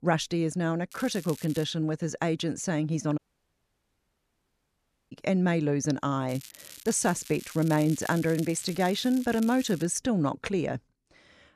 Rushdie is now in a critical condition with his agent saying he's on speak, and may lose an eye. The suspect remains under investigation, but a motive is still not clear.